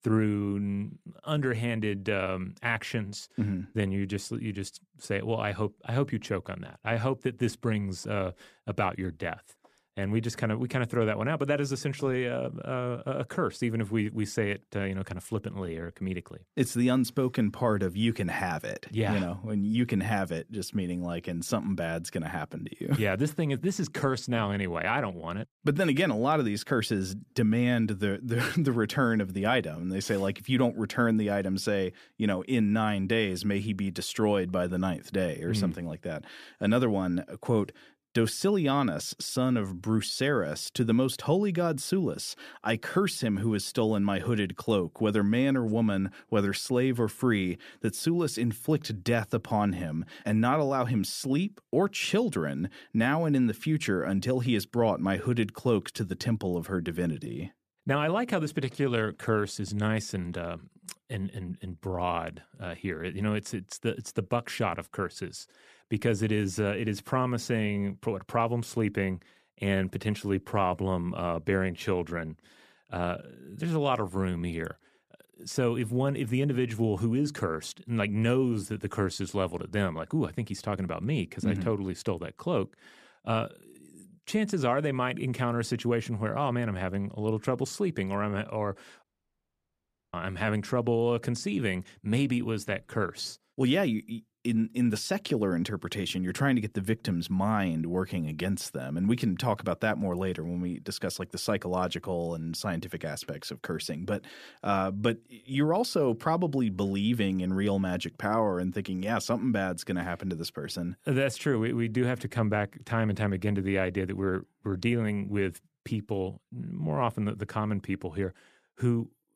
through underhanded um, actions, mm-hmm. then you just, you just say, Well, I hope, I hope you choke on that. I hope that this brings uh, about your death. And we just kind of we kind of throw that one out, but that is essentially a, a, a curse. Even if we, we say it, uh, you know, kind of flippantly or comedically, it's the unspoken part of "you can have it," yeah. you know, and you can have it, just meaning like, and something bad's going to happen to you. Yeah, this thing, is – this is cursed now anyway. I don't want it. But then again, a lot of these curses demand the, the the return of the item. They say like, if you don't return the item, say, you know, in nine days, may he be destroyed by the ninth day or mm-hmm. something like that. Another one, quote. Docilianus, son of Brucerus, to the most holy god Sulis, I curse him who has stolen my hooded cloak, whether man or woman, whether slave or free, that Sulis inflict death upon him and not allow him sleep or children, now and in the future until he has brought my hooded cloak to the temple of her divinity. Now I like how this particular curse is nice and uh, and, and and broad uh, here. You know, it's it's the it's the buckshot of curses because it is uh, it is promising problem sleeping and potentially problem uh, bearing children. Uh, there's a lot of room here, so if one if the individual who is cursed and, like knows that the curse is leveled at them, like oh I think he's talking about me because mm-hmm. I totally stole that cloak. Uh, chances are they might encounter a situation where oh man i'm having a little trouble sleeping or i'm a, or i'm having trouble uh, conceiving maybe it was that curse well yeah you, you- in, in the secular interpretation you're trying to get the victim's mind working against them and we can talk about that more later when we discuss like the psychological and scientific aspects of cursing but uh, but you're also probably believing in real magic power and thinking yeah something bad's gonna happen to this person that's true we, we do have to come back time and time again to the idea that we're, we're dealing with people more often the, the common people here who